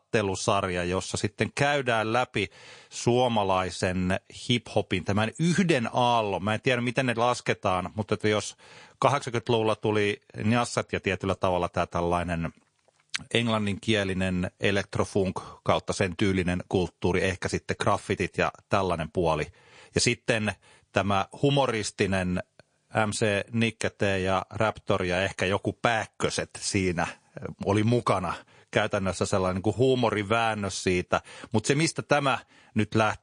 jossa sitten käydään läpi suomalaisen hiphopin, tämän yhden aallon. Mä en tiedä, miten ne lasketaan, mutta että jos 80-luvulla tuli niassat ja tietyllä tavalla tämä tällainen – Englanninkielinen elektrofunk-kautta sen tyylinen kulttuuri, ehkä sitten graffitit ja tällainen puoli. Ja sitten tämä humoristinen MC Nicketee ja Raptor ja ehkä joku päkköset siinä oli mukana. Käytännössä sellainen niin kuin huumoriväännös siitä, mutta se mistä tämä nyt